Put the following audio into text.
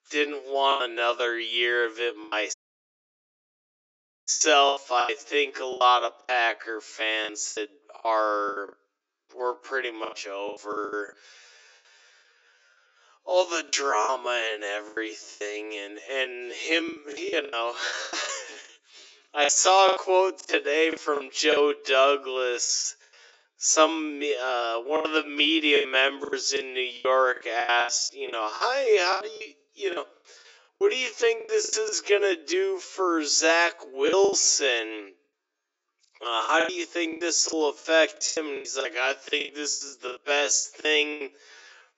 didn't want another year of it myself i think a lot of packer fans had are were pretty much over all the drama and everything and and him you know i saw a quote today from joe douglas some uh, one of the media members in new york asked you know hi how do you you know what do you think this is going to do for zach wilson uh, how do you think this will affect him and he's like i think this is the best thing